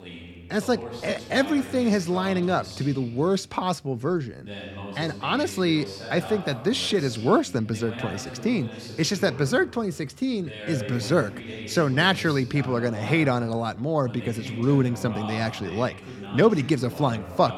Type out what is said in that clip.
And it's like everything has lining up to be the worst possible version. And honestly, I think that this shit is worse than Berserk twenty sixteen. It's just that Berserk twenty sixteen is Berserk. So naturally people are gonna hate on it a lot more because it's ruining something they actually like. Nobody gives a flying fuck